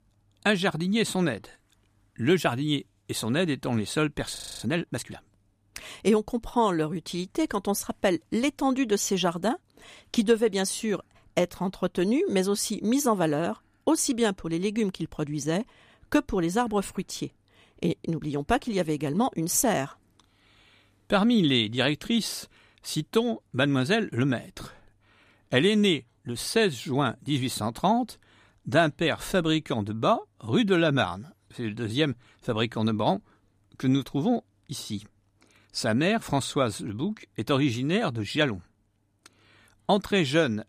un jardinier et son aide. Le jardinier et son aide étant les seuls personnels masculins. Et on comprend leur utilité quand on se rappelle l'étendue de ces jardins, qui devaient bien sûr être entretenus, mais aussi mis en valeur, aussi bien pour les légumes qu'ils produisaient, que pour les arbres fruitiers. Et n'oublions pas qu'il y avait également une serre. Parmi les directrices, citons Mademoiselle Lemaître. Elle est née le 16 juin 1830 d'un père fabricant de bas rue de la Marne. C'est le deuxième fabricant de bran que nous trouvons ici. Sa mère, Françoise Le Bouc, est originaire de Gialon. Entrée jeune